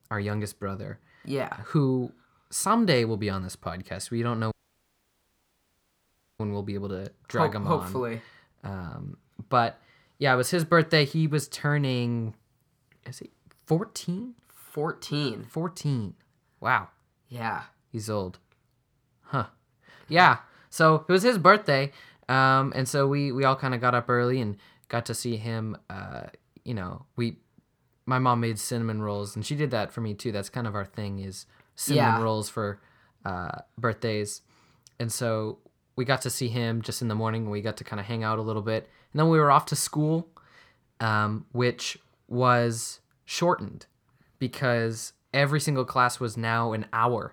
our youngest brother. Yeah. Uh, who. Someday we'll be on this podcast. We don't know when we'll be able to drag Ho- him hopefully. on. Hopefully. Um, but yeah, it was his birthday. He was turning I see fourteen. Fourteen. Fourteen. Wow. Yeah. He's old. Huh. Yeah. So it was his birthday. Um, and so we, we all kinda got up early and got to see him. Uh, you know, we my mom made cinnamon rolls and she did that for me too. That's kind of our thing is cinnamon yeah. rolls for uh birthdays and so we got to see him just in the morning we got to kinda hang out a little bit. And then we were off to school, um, which was shortened because every single class was now an hour